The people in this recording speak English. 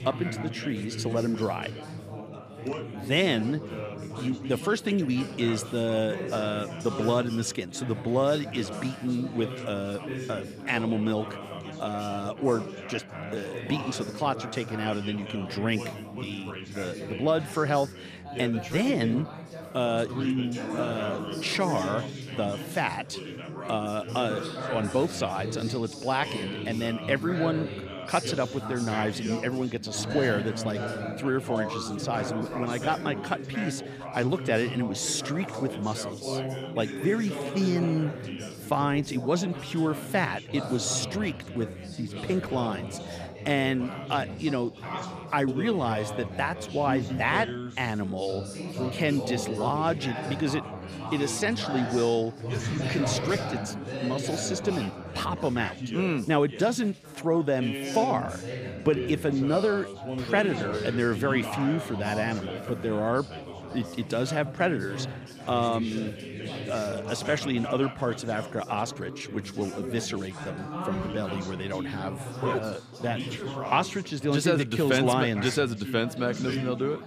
up into the trees to let them dry then you the first thing you eat is the uh the blood and the skin so the blood is beaten with a uh, uh, animal milk, uh, or just uh, beaten so the clots are taken out, and then you can drink the the the blood for health. And then uh, you uh, char the fat uh, uh, on both sides until it's blackened, and then everyone cuts it up with their knives, and you everyone gets a square that's like three or four inches in size. And w- when I got my cut piece, I looked at it, and it was streaked with muscles, like very thin. Finds it wasn't pure fat; it was streaked with these pink lines, and uh, you know, I realized that that's why that animal can dislodge it because it it essentially will constrict its muscle system and pop them out. Mm. Now it doesn't throw them far, but if another predator—and there are very few for that animal—but there are, it it does have predators. Um, uh, especially in other parts of Africa, ostrich, which will eviscerate them from the belly where they don't have uh, that. Ostrich is the only just thing that kills lions. Ma- just as a defense mechanism, they'll do it.